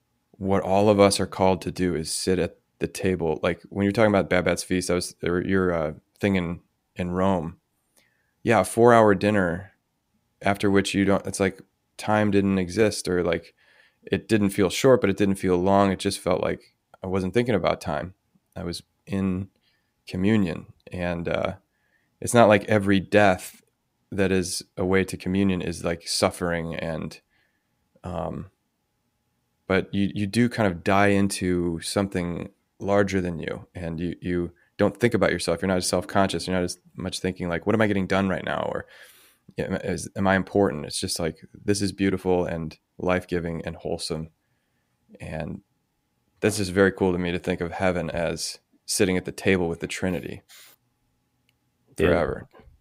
what all of us are called to do is sit at the table like when you're talking about Babat's feast i was or your uh, thing in, in rome yeah a four hour dinner after which you don't it's like time didn't exist or like it didn't feel short but it didn't feel long it just felt like i wasn't thinking about time i was in communion and uh, it's not like every death that is a way to communion is like suffering and um but you you do kind of die into something larger than you and you you don't think about yourself you're not as self-conscious you're not as much thinking like what am i getting done right now or am, is, am i important it's just like this is beautiful and life-giving and wholesome and that's just very cool to me to think of heaven as sitting at the table with the trinity yeah. forever